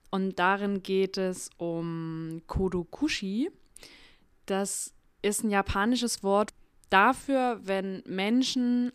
und darin geht es um Kodokushi. Das ist ein japanisches Wort dafür, wenn Menschen